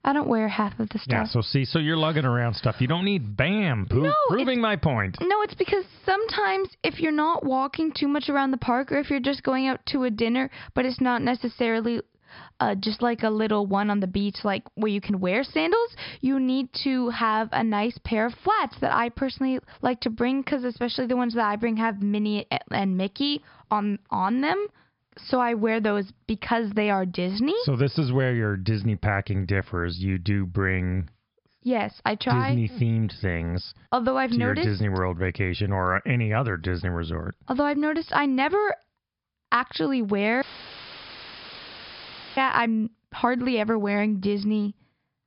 i don't wear half of the stuff Yeah, so see so you're lugging around stuff you don't need bam poof, no, proving my point no it's because sometimes if you're not walking too much around the park or if you're just going out to a dinner but it's not necessarily uh, just like a little one on the beach like where you can wear sandals you need to have a nice pair of flats that i personally like to bring because especially the ones that i bring have minnie and mickey on, on them So I wear those because they are Disney. So this is where your Disney packing differs. You do bring Yes, I try Disney themed things. Although I've noticed your Disney World vacation or any other Disney resort. Although I've noticed I never actually wear at, I'm hardly ever wearing Disney